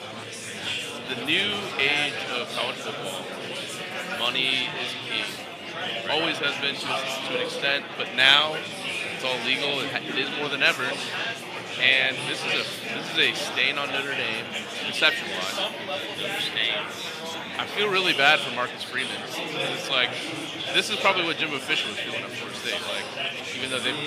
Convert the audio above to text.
the new age of college football, money is king. I mean, right. always has been to a, to an extent, but now that it's all legal, it, ha- it is more than ever. And this is a this is a stain on Notre Dame mm-hmm. perception wise. Notre stain. I feel really bad for Marcus Freeman because it's like this is probably what Jimbo Fisher was feeling at Florida State. Like even though they